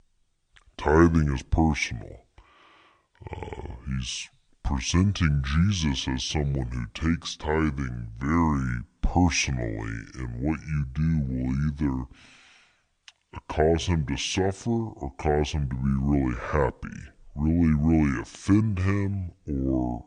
Tithing is personal. Uh, he's presenting Jesus as someone who takes tithing very personally. And what you do will either Cause him to suffer or cause him to be really happy, really, really offend him or